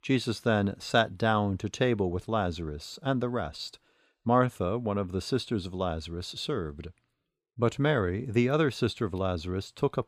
Jesus then sat down to table with Lazarus and the rest. Martha, one of the sisters of Lazarus, served. But Mary, the other sister of Lazarus, took a